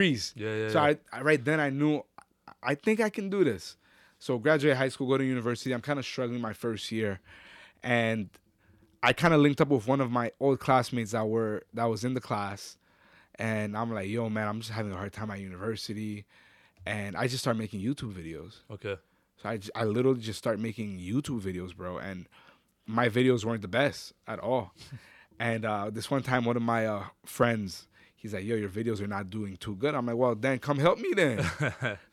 Yeah, yeah. So yeah. I, I right then I knew, I, I think I can do this so graduated high school go to university i'm kind of struggling my first year and i kind of linked up with one of my old classmates that were that was in the class and i'm like yo man i'm just having a hard time at university and i just started making youtube videos okay so i, I literally just start making youtube videos bro and my videos weren't the best at all and uh, this one time one of my uh, friends He's like, yo, your videos are not doing too good. I'm like, well, then come help me then.